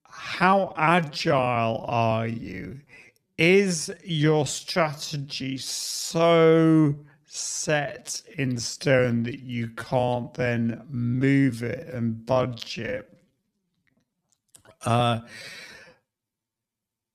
how agile are you is your strategy so set in stone that you can't then move it and budget uh,